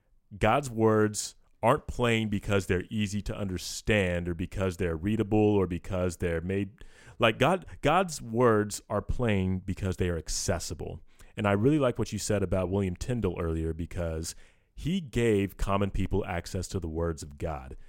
God's words aren't plain because they're easy to understand or because they're readable or because they're made like God God's words are plain because they are accessible. And I really like what you said about William Tyndall earlier because he gave common people access to the words of God.